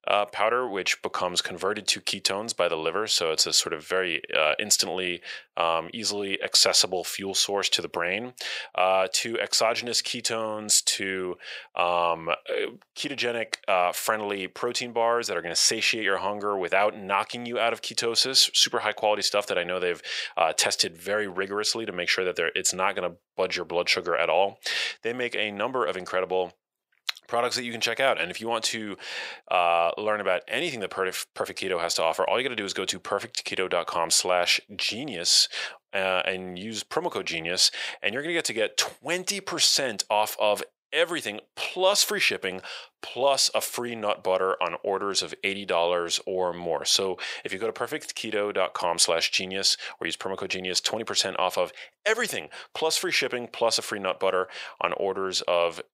uh, powder, which becomes converted to ketones by the liver. So it's a sort of very uh, instantly. Um, easily accessible fuel source to the brain, uh, to exogenous ketones, to um, ketogenic uh, friendly protein bars that are going to satiate your hunger without knocking you out of ketosis. Super high quality stuff that I know they've uh, tested very rigorously to make sure that they're, it's not going to budge your blood sugar at all. They make a number of incredible products that you can check out and if you want to uh, learn about anything that perfect keto has to offer all you gotta do is go to perfectketocom slash genius uh, and use promo code genius and you're gonna get to get 20% off of everything plus free shipping plus a free nut butter on orders of $80 or more. So if you go to perfectketo.com slash genius or use promo code genius, 20% off of everything plus free shipping plus a free nut butter on orders of